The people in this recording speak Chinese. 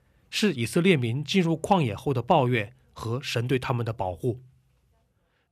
是以色列民进入旷野后的抱怨和神对他们的保护